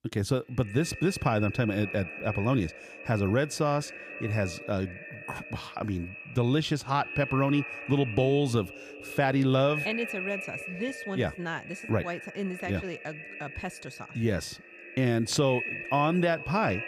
Okay. So, but this this pie that I'm talking about at, at Apollonius has a red sauce. It has, a, I mean, delicious hot pepperoni, little bowls of fatty love. And it's a red sauce. This one yeah. is not. This is right. white. And it's actually yeah. a, a pesto sauce. Yes. And so on that pie,